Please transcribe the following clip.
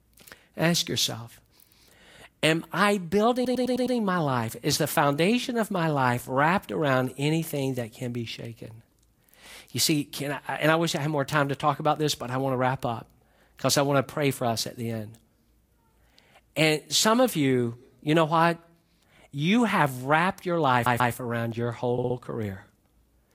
Ask yourself. Am I building my life? Is the foundation of my life wrapped around anything that can be shaken? You see, can I, and I wish I had more time to talk about this, but I want to wrap up because I want to pray for us at the end. And some of you, you know what? You have wrapped your life around your whole career.